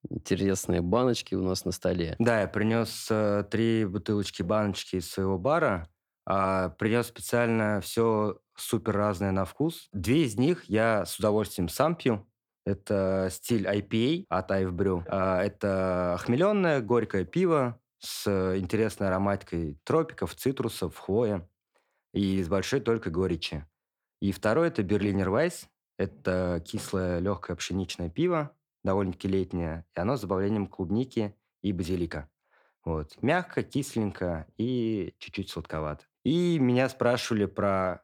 Интересные баночки у нас на столе. Да, я принес три э, бутылочки баночки из своего бара, а, принес специально все супер-разное на вкус. Две из них я с удовольствием сам пью. Это стиль IPA от айвбрю. Это охмеленное горькое пиво с интересной ароматикой тропиков, цитрусов, хвоя и с большой только горечи. И второй это берлинервайс это кислое легкое пшеничное пиво довольно-таки летнее, и оно с добавлением клубники и базилика. Вот. Мягко, кисленько и чуть-чуть сладковато. И меня спрашивали про